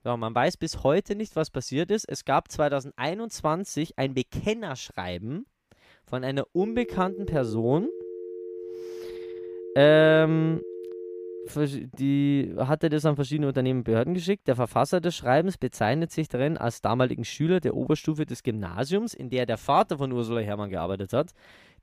Ja, man weiß bis heute nicht, was passiert ist. Es gab 2021 ein Bekennerschreiben. Von einer unbekannten Person ähm, die hatte das an verschiedene Unternehmen und Behörden geschickt. Der Verfasser des Schreibens bezeichnet sich darin als damaligen Schüler der Oberstufe des Gymnasiums, in der der Vater von Ursula Hermann gearbeitet hat.